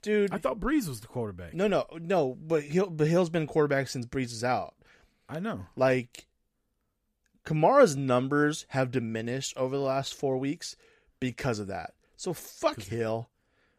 dude, I thought Breeze was the quarterback. No, no, no. But, Hill, but Hill's been quarterback since Breeze is out. I know. Like, Kamara's numbers have diminished over the last four weeks because of that. So fuck Hill, it.